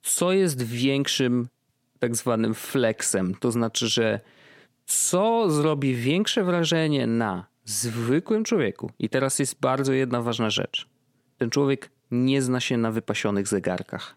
co jest większym tak zwanym flexem? To znaczy, że co zrobi większe wrażenie na zwykłym człowieku? I teraz jest bardzo jedna ważna rzecz. Ten człowiek nie zna się na wypasionych zegarkach,